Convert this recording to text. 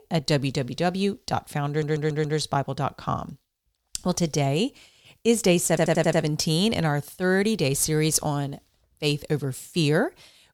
at www.foundersbible.com. Well, today is day 17 in our 30-day series on faith over fear.